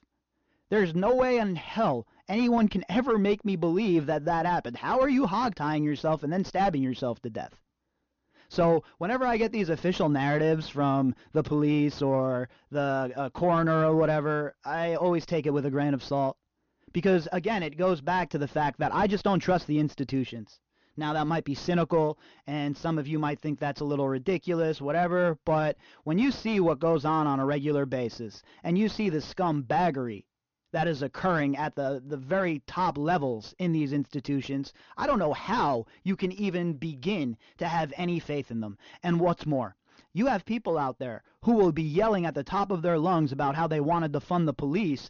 There's no way in hell anyone can ever make me believe that that happened. How are you hogtying yourself and then stabbing yourself to death? So whenever I get these official narratives from the police or the uh, coroner or whatever, I always take it with a grain of salt. Because again, it goes back to the fact that I just don't trust the institutions. Now, that might be cynical, and some of you might think that's a little ridiculous, whatever. But when you see what goes on on a regular basis, and you see the scumbaggery that is occurring at the, the very top levels in these institutions, I don't know how you can even begin to have any faith in them. And what's more, you have people out there who will be yelling at the top of their lungs about how they wanted to fund the police,